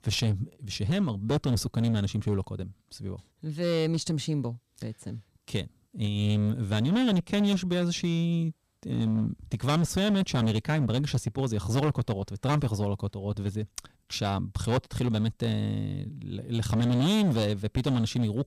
ושהם, ושהם הרבה יותר מסוכנים מהאנשים שהיו לו לא קודם סביבו. ומשתמשים בו בעצם. כן, עם, ואני אומר, אני כן יש בי איזושהי... תקווה מסוימת שהאמריקאים, ברגע שהסיפור הזה יחזור לכותרות, וטראמפ יחזור לכותרות, וזה כשהבחירות התחילו באמת אה, לחמם מנועים, ו, ופתאום אנשים יראו